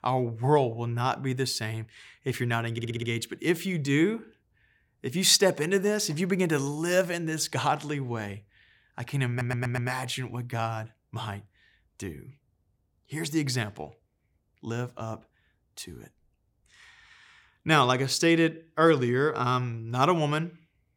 our world will not be the same if you're not engaged. But if you do, if you step into this, if you begin to live in this godly way, I can imagine what God might do. Here's the example live up to it. Now, like I stated earlier, I'm not a woman,